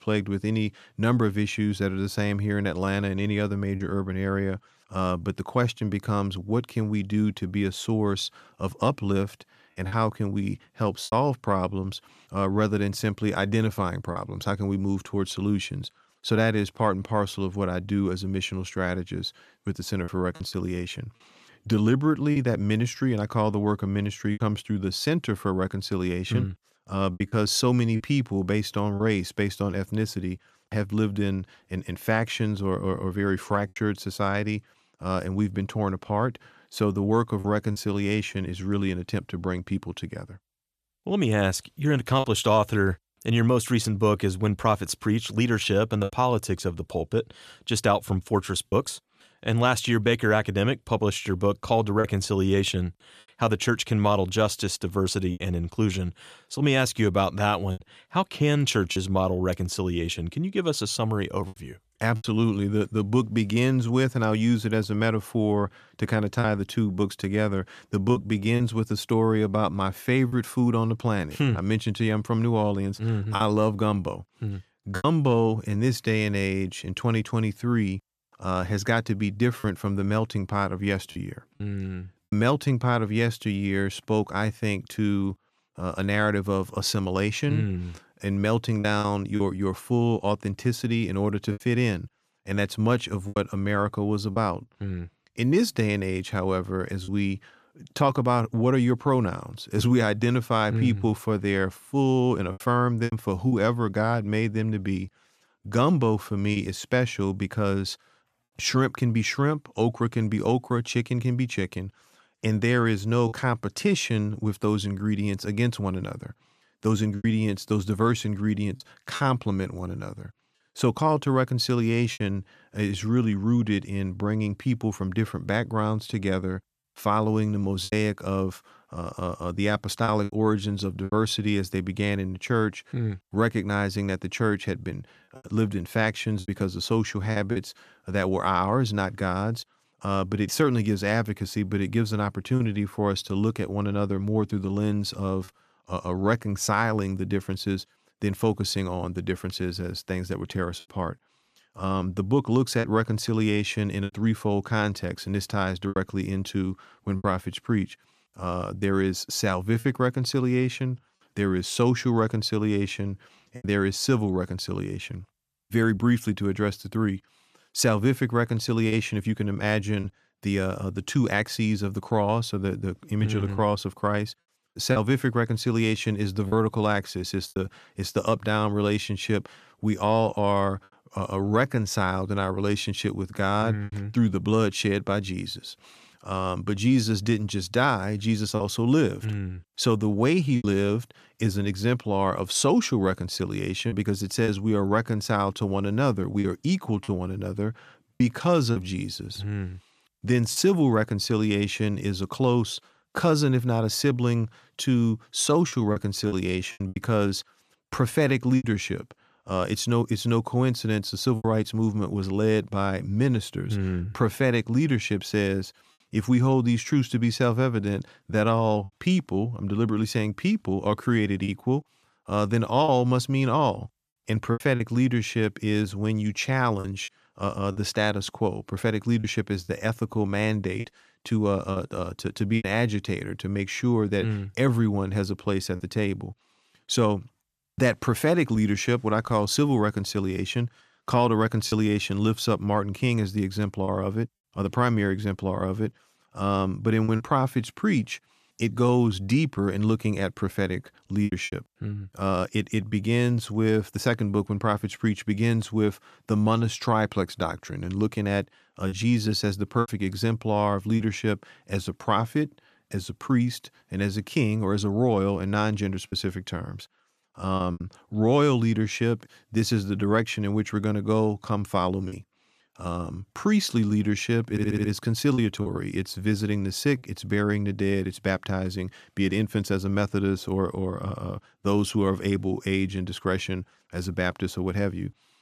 with any number of issues that are the same here in Atlanta and any other major urban area. Uh, But the question becomes what can we do to be a source of uplift and how can we help solve problems uh, rather than simply identifying problems? How can we move towards solutions? So that is part and parcel of what I do as a missional strategist with the Center for Reconciliation. Deliberately, that ministry, and I call the work a ministry, comes through the Center for Reconciliation. Mm. Uh, because so many people, based on race, based on ethnicity, have lived in, in, in factions or, or, or very fractured society, uh, and we've been torn apart. So the work of reconciliation is really an attempt to bring people together. Well, let me ask you're an accomplished author, and your most recent book is When Prophets Preach Leadership and the Politics of the Pulpit, just out from Fortress Books. And last year, Baker Academic published your book, Called to Reconciliation, How the Church Can Model Justice, Diversity, and Inclusion. So let me ask you about that one. How can churches model reconciliation? Can you give us a summary overview? Absolutely. The the book begins with, and I'll use it as a metaphor to kind of tie the two books together. The book begins with a story about my favorite food on the planet. Hmm. I mentioned to you I'm from New Orleans. Mm-hmm. I love gumbo. Mm-hmm. Gumbo in this day and age in 2023. Uh, has got to be different from the melting pot of yesteryear. Mm. The melting pot of yesteryear spoke, I think, to uh, a narrative of assimilation mm. and melting down your your full authenticity in order to fit in, and that's much of what America was about. Mm. In this day and age, however, as we talk about what are your pronouns, as we identify mm. people for their full and affirm them for whoever God made them to be, gumbo for me is special because shrimp can be shrimp okra can be okra chicken can be chicken and there is no competition with those ingredients against one another those ingredients those diverse ingredients complement one another so call to reconciliation is really rooted in bringing people from different backgrounds together following the mosaic of uh, uh, uh, the apostolic origins of diversity as they began in the church, mm. recognizing that the church had been uh, lived in factions because of social habits that were ours, not God's. Uh, but it certainly gives advocacy, but it gives an opportunity for us to look at one another more through the lens of uh, uh, reconciling the differences than focusing on the differences as things that would tear us apart. Um, the book looks at reconciliation in a threefold context, and this ties directly into when prophets preach. Uh, there is salvific reconciliation, there is social reconciliation, and there is civil reconciliation. Very briefly to address the three. Salvific reconciliation, if you can imagine the uh, uh, the two axes of the cross, or the, the image mm-hmm. of the cross of Christ, salvific reconciliation is the vertical axis, it's the, it's the up down relationship. We all are uh, reconciled in our relationship with God mm-hmm. through the blood shed by Jesus. Um, but Jesus didn't just die. Jesus also lived. Mm. So the way he lived is an exemplar of social reconciliation because it says we are reconciled to one another. We are equal to one another because of Jesus. Mm. Then civil reconciliation is a close cousin, if not a sibling, to social reconciliation because prophetic leadership, uh, it's no it's no coincidence. The civil rights movement was led by ministers. Mm. Prophetic leadership says, if we hold these truths to be self-evident that all people—I'm deliberately saying people—are created equal, uh, then all must mean all. And prophetic leadership is when you challenge uh, uh, the status quo. Prophetic leadership is the ethical mandate to uh, uh, uh, to, to be an agitator to make sure that mm. everyone has a place at the table. So that prophetic leadership, what I call civil reconciliation, called a reconciliation, lifts up Martin King as the exemplar of it. Are the primary exemplar of it. Um, but in When Prophets Preach, it goes deeper in looking at prophetic leadership. Mm-hmm. Uh, it it begins with the second book, When Prophets Preach, begins with the monas triplex doctrine and looking at uh, Jesus as the perfect exemplar of leadership as a prophet, as a priest, and as a king or as a royal in non gender specific terms. Um, royal leadership this is the direction in which we're going to go. Come follow me. Um, priestly leadership is conciliatory. It's visiting the sick. It's burying the dead. It's baptizing, be it infants as a Methodist or or uh, those who are of able age and discretion as a Baptist or what have you.